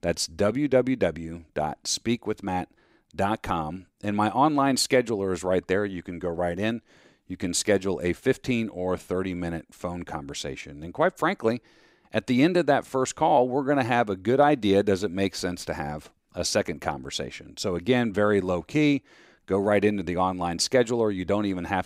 that's www.speakwithmat.com and my online scheduler is right there you can go right in you can schedule a 15 or 30 minute phone conversation and quite frankly at the end of that first call we're going to have a good idea does it make sense to have a second conversation so again very low key go right into the online scheduler you don't even